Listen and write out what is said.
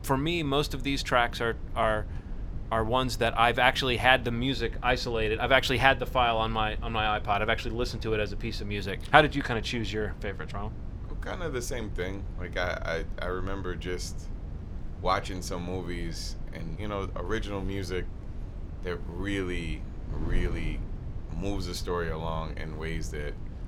for me, most of these tracks are are are ones that I've actually had the music isolated. I've actually had the file on my on my iPod. I've actually listened to it as a piece of music. How did you kind of choose your favorites, Ron? Well, kind of the same thing. Like I, I, I, remember just watching some movies, and you know, original music that really, really moves the story along in ways that